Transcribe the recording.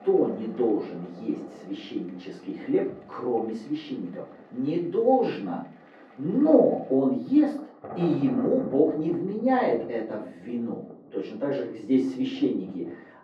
не должен есть священнический хлеб, кроме священников. Не должно, но он ест, и ему Бог не вменяет это в вину. Точно так же, как здесь священники.